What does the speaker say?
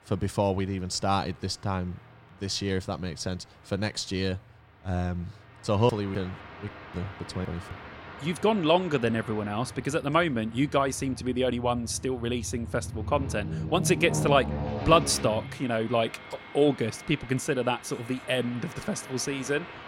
for before we'd even started this time this year if that makes sense for next year um so hopefully we can we can the, the 2024 you've gone longer than everyone else because at the moment you guys seem to be the only ones still releasing festival content once it gets to like bloodstock you know like august people consider that sort of the end of the festival season